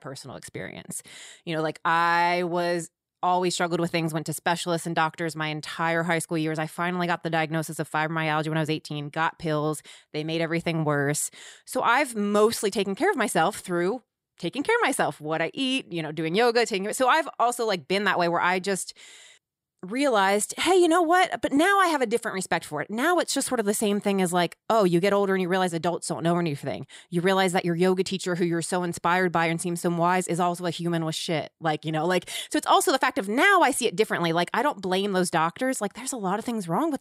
personal experience you know like i was always struggled with things went to specialists and doctors my entire high school years i finally got the diagnosis of fibromyalgia when i was 18 got pills they made everything worse so i've mostly taken care of myself through taking care of myself what i eat you know doing yoga taking so i've also like been that way where i just Realized, hey, you know what? But now I have a different respect for it. Now it's just sort of the same thing as like, oh, you get older and you realize adults don't know anything. You realize that your yoga teacher, who you're so inspired by and seems so wise, is also a human with shit. Like you know, like so it's also the fact of now I see it differently. Like I don't blame those doctors. Like there's a lot of things wrong